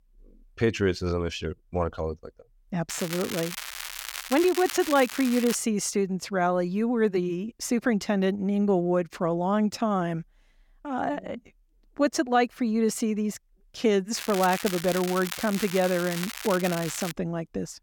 patriotism, if you want to call it like that. Absolutely. "Wendy, what's it like for you to see students rally? You were the superintendent in Inglewood for a long time. Uh, what's it like for you to see these kids, for lack of a better word, come together and organize something like this?"